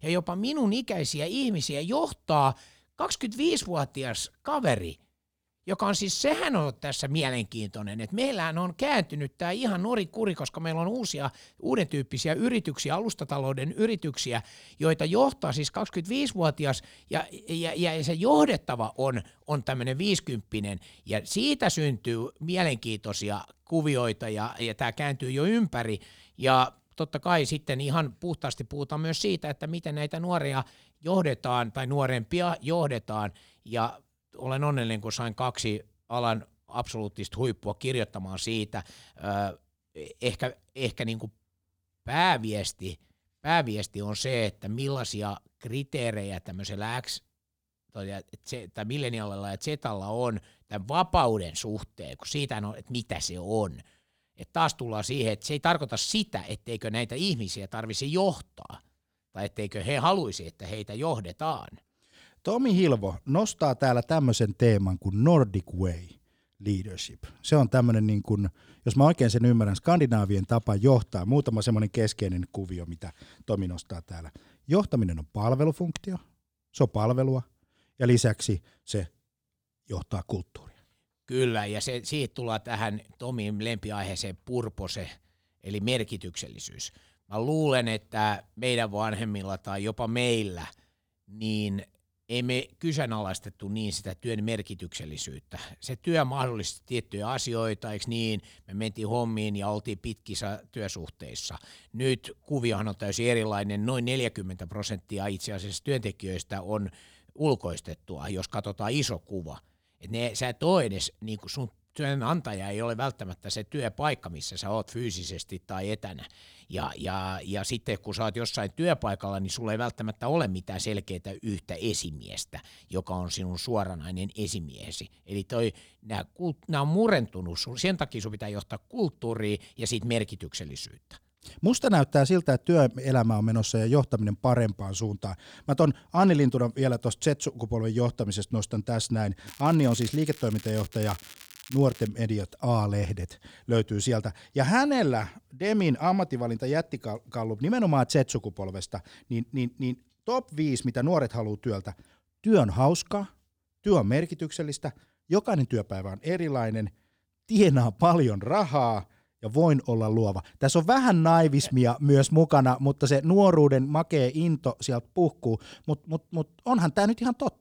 ja jopa minun ikäisiä ihmisiä johtaa 25-vuotias kaveri, joka on siis, sehän on tässä mielenkiintoinen, että meillä on kääntynyt tämä ihan kuri, koska meillä on uusia, uuden tyyppisiä yrityksiä, alustatalouden yrityksiä, joita johtaa siis 25-vuotias, ja, ja, ja se johdettava on, on tämmöinen 50 ja siitä syntyy mielenkiintoisia kuvioita, ja, ja tämä kääntyy jo ympäri, ja totta kai sitten ihan puhtaasti puhutaan myös siitä, että miten näitä nuoria johdetaan, tai nuorempia johdetaan, ja olen onnellinen, kun sain kaksi alan absoluuttista huippua kirjoittamaan siitä. Ehkä, ehkä niin kuin pääviesti, pääviesti, on se, että millaisia kriteerejä tämmöisellä X- tai, Z, tai ja Zetalla on tämän vapauden suhteen, kun siitä on, että mitä se on. Et taas tullaan siihen, että se ei tarkoita sitä, etteikö näitä ihmisiä tarvisi johtaa, tai etteikö he haluisi, että heitä johdetaan. Tomi Hilvo nostaa täällä tämmöisen teeman kuin Nordic Way Leadership. Se on tämmöinen, niin kuin, jos mä oikein sen ymmärrän, skandinaavien tapa johtaa. Muutama semmoinen keskeinen kuvio, mitä Tomi nostaa täällä. Johtaminen on palvelufunktio, se on palvelua ja lisäksi se johtaa kulttuuria. Kyllä ja se, siitä tulee tähän Tomin lempiaiheeseen purpose eli merkityksellisyys. Mä luulen, että meidän vanhemmilla tai jopa meillä niin ei me kyseenalaistettu niin sitä työn merkityksellisyyttä. Se työ mahdollisti tiettyjä asioita, eikö niin? Me mentiin hommiin ja oltiin pitkissä työsuhteissa. Nyt kuviohan on täysin erilainen. Noin 40 prosenttia itse asiassa työntekijöistä on ulkoistettua, jos katsotaan iso kuva. Et ne, sä et ole edes niin sun työnantaja ei ole välttämättä se työpaikka, missä sä oot fyysisesti tai etänä. Ja, ja, ja sitten kun sä oot jossain työpaikalla, niin sulla ei välttämättä ole mitään selkeitä yhtä esimiestä, joka on sinun suoranainen esimiesi. Eli nämä on murentunut, sen takia sun pitää johtaa kulttuuriin ja siitä merkityksellisyyttä. Musta näyttää siltä, että työelämä on menossa ja johtaminen parempaan suuntaan. Mä tuon Anni Lintuna vielä tuosta Z-sukupolven johtamisesta nostan tässä näin. Anni on siis liiketoimintajohtaja, Nuorten Mediat A-lehdet löytyy sieltä. Ja hänellä Demin ammattivalinta jättikallu nimenomaan Z-sukupolvesta, niin, niin, niin top 5, mitä nuoret haluaa työltä. Työ on hauskaa, työ on merkityksellistä, jokainen työpäivä on erilainen, tienaa paljon rahaa ja voin olla luova. Tässä on vähän naivismia myös mukana, mutta se nuoruuden makee into sieltä puhkuu, mutta mut, mut, onhan tämä nyt ihan